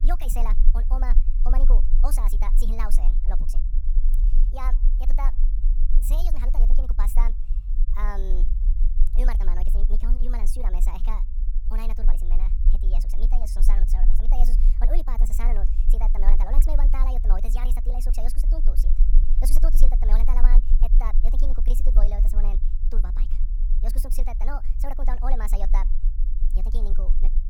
jokaisella on oma, oma niin osa sitä siihen lauseen lopuksi. Ja, ja tota, se, jos me halutaan jotenkin niin päästä um, ymmärtämään oikeasti, mikä on Jumalan sydämessä, ehkä on aina turvallisin mennä heti Jeesuksen. Mitä Jeesus on sanonut seurakunnasta? Mitä Jeesus on ylipäätänsä sanonut siitä, että me olemme täällä? Olemmeko me vain täällä, jotta me voitaisiin järjestää tilaisuuksia? Joskus se tuntuu siltä. Joskus se tuntuu siltä, että me olemme täällä vain, että jotenkin niin kuin kristityt voi löytää semmoinen turvapaikka. Joskus tuntuu siltä, että no, seurakunta on olemassa, jotta jotenkin niin kuin me